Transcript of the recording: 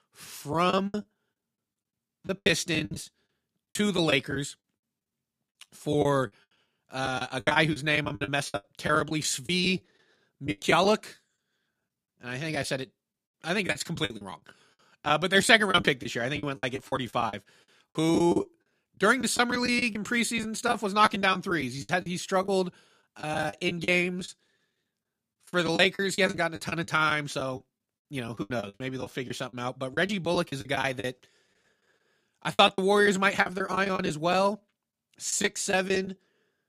from the Pistons to the Lakers for uh, a guy whose name I'm going to mess up terribly, Svi Mikhailuk. And I think I said it, I think that's completely wrong. Uh, but their second round pick this year, I think he went like at 45. Who. During the summer league and preseason stuff, was knocking down threes. He's had he struggled uh, in games for the Lakers. He hasn't gotten a ton of time, so you know who knows. Maybe they'll figure something out. But Reggie Bullock is a guy that I thought the Warriors might have their eye on as well. Six seven,